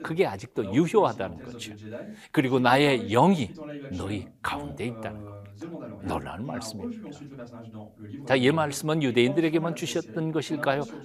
그게 아직도 유효하다는 거죠 그리고 나의 영이 너희 가운데 있다는 겁니다 놀라운 말씀입니다 자이 말씀은 유대인들에게만 주셨던 것일까요?